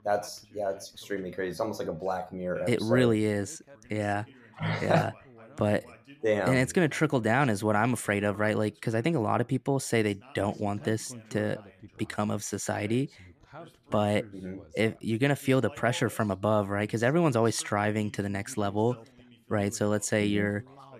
that's yeah, it's extremely crazy. It's almost like a Black Mirror. Episode. It really is. Yeah, yeah, but. Damn. And it's going to trickle down is what I'm afraid of, right? Like cuz I think a lot of people say they don't want this to become of society. But mm-hmm. if you're going to feel the pressure from above, right? Cuz everyone's always striving to the next level, right? So let's say mm-hmm. you're